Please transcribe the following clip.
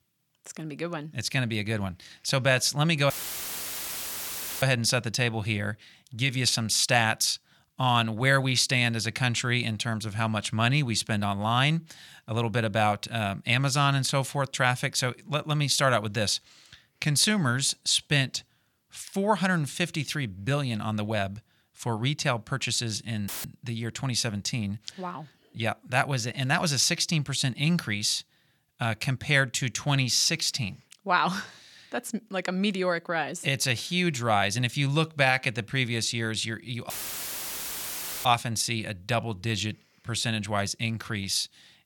It's gonna be a good one. It's gonna be a good one. So, Bets, let me go ahead and set the table here. Give you some stats on where we stand as a country in terms of how much money we spend online. A little bit about um, Amazon and so forth, traffic. So, let, let me start out with this: Consumers spent four hundred fifty-three billion on the web for retail purchases in the year twenty seventeen. Wow. Yeah, that was it, and that was a sixteen percent increase uh, compared to twenty sixteen. Wow that's like a meteoric rise it's a huge rise and if you look back at the previous years you're, you often see a double digit percentage wise increase